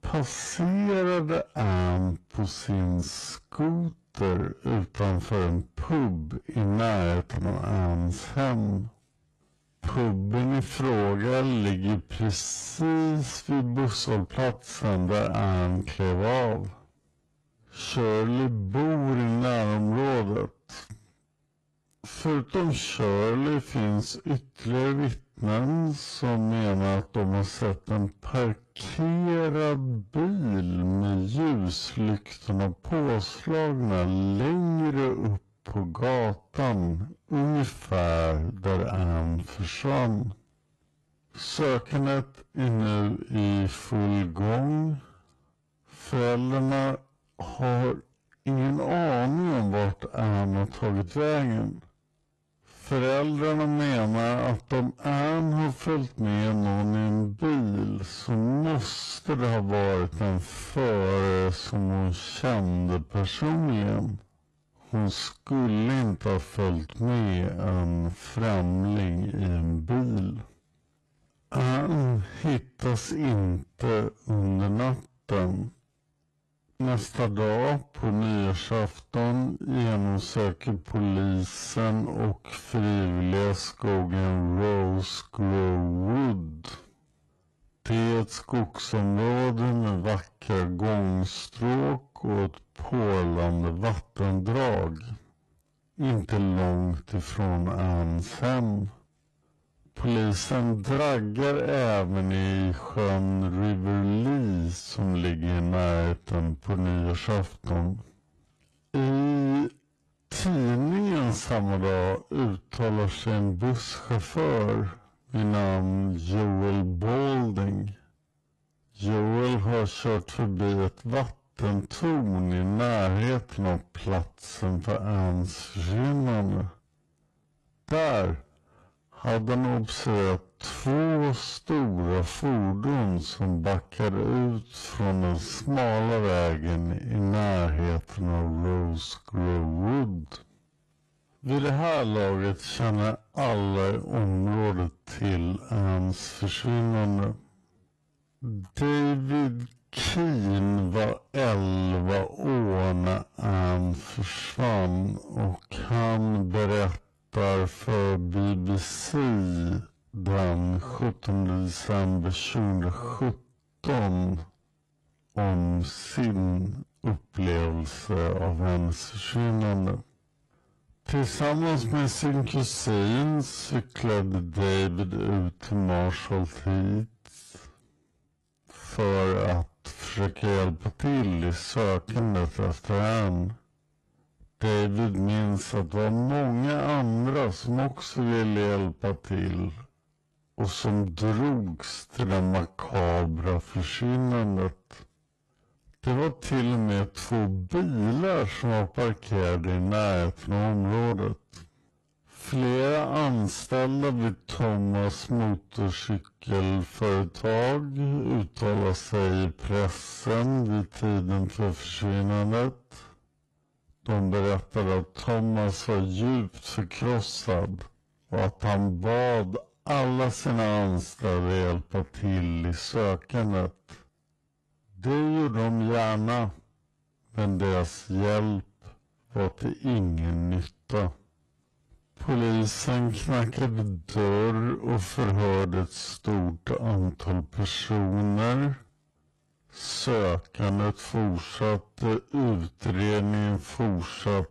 passerade Ann på sin skoter utanför en pub i närheten av Anns hem. Puben i fråga ligger precis vid busshållplatsen där Ann klev av. Shirley bor i närområdet. Förutom Shirley finns ytterligare vittnen som menar att de har sett en parkerad bil med ljuslyktorna påslagna längre upp på gatan ungefär där Ann försvann. Sökandet är nu i full gång. Föräldrarna har ingen aning om vart Ann har tagit vägen. Föräldrarna menar att om Ann har följt med någon i en bil så måste det ha varit en förare som hon kände personligen. Hon skulle inte ha följt med en främling i en bil. Ann hittas inte under natten. Nästa dag på nyårsafton genomsöker polisen och frivilliga skogen Rose Grow Wood. Det är ett skogsområde med vackra gångstråk och ett pålande vattendrag, inte långt ifrån Anns hem. Polisen draggar även i sjön River Lee som ligger i närheten på nyårsafton. I tidningen samma dag uttalar sig en busschaufför vid namn Joel Balding. Joel har kört förbi ett vattentorn i närheten av platsen för Annes försvinnande. Där hade han observerat två stora fordon som backade ut från den smala vägen i närheten av Rose Grove Wood. Vid det här laget känner alla i området till Annes försvinnande. David Keen var 11 år när Ann försvann och han berättar för BBC den 17 december 2017 om sin upplevelse av hennes försvinnande. Tillsammans med sin kusin cyklade David ut till Marshall Heights. för att försöka hjälpa till i sökandet efter henne. David minns att det var många andra som också ville hjälpa till och som drogs till det makabra försvinnandet. Det var till och med två bilar som var parkerade i närheten av området. Flera anställda vid Thomas motorcykelföretag uttalade sig i pressen vid tiden för försvinnandet. De berättade att Thomas var djupt förkrossad och att han bad alla sina anställda hjälpa till i sökandet. Det gjorde de gärna, men deras hjälp var till ingen nytta. Polisen knackade dörr och förhörde ett stort antal personer. Sökandet fortsatte, utredningen